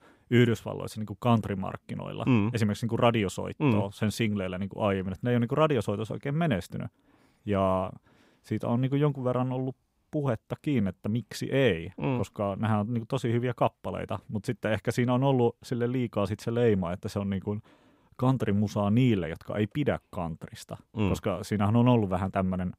Yhdysvalloissa niinku country-markkinoilla. Mm. Esimerkiksi niinku radiosoittoa, mm. sen singleillä niinku aiemmin. Että ne ei ole niinku radiosoitossa oikein menestynyt. Ja siitä on niinku jonkun verran ollut puhetta kiinni, että miksi ei. Mm. Koska nehän on niinku tosi hyviä kappaleita. Mutta sitten ehkä siinä on ollut sille liikaa sit se leima, että se on niin Kantrimusaa niille, jotka ei pidä kantrista, mm. koska siinähän on ollut vähän tämmöinen